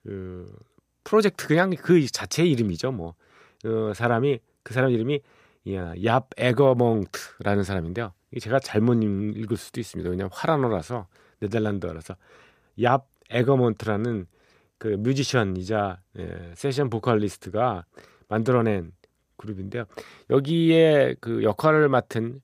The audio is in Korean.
그 프로젝트 그냥 그 자체의 이름이죠. 뭐. 그 사람이 그 사람 이름이 야얍 에거몽트라는 사람인데요. 제가 잘못 읽을 수도 있습니다. 그냥 화란어라서 네덜란드라서 얍 에거몽트라는 그 뮤지션이자 예, 세션 보컬리스트가 만들어낸 그룹인데요. 여기에 그 역할을 맡은